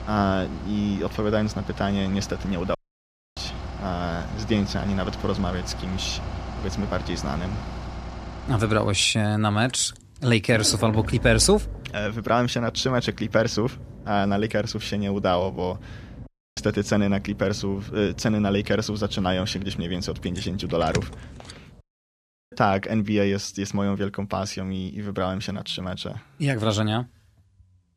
i odpowiadając na pytanie niestety nie udało zdjęcia ani nawet porozmawiać z kimś powiedzmy bardziej znanym A wybrałeś się na mecz Lakersów albo Clippersów? Wybrałem się na trzy mecze Clippersów a na Lakersów się nie udało, bo niestety ceny na Clippersów ceny na Lakersów zaczynają się gdzieś mniej więcej od 50 dolarów tak, NBA jest, jest moją wielką pasją i, i wybrałem się na trzy mecze I jak wrażenia?